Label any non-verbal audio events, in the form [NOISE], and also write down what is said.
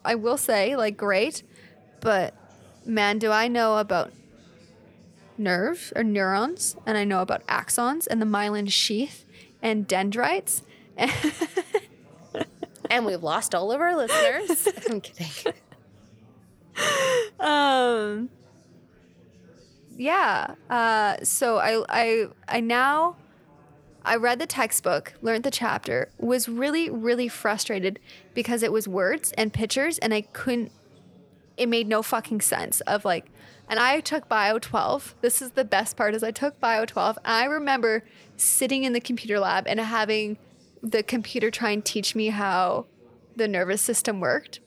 i will say like great but man do i know about Nerve or neurons, and I know about axons and the myelin sheath and dendrites. [LAUGHS] [LAUGHS] and we've lost all of our listeners. [LAUGHS] I'm kidding. Um. Yeah. Uh. So I, I, I now, I read the textbook, learned the chapter, was really, really frustrated because it was words and pictures, and I couldn't. It made no fucking sense of like. And I took Bio 12. This is the best part. Is I took Bio 12. I remember sitting in the computer lab and having the computer try and teach me how the nervous system worked